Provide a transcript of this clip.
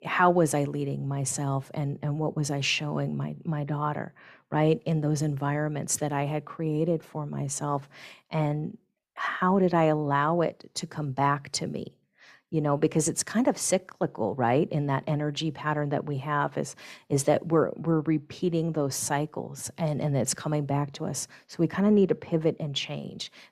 how was I leading myself, and, and what was I showing my, my daughter, right, in those environments that I had created for myself? And how did I allow it to come back to me? you know because it's kind of cyclical right in that energy pattern that we have is is that we're we're repeating those cycles and and it's coming back to us so we kind of need to pivot and change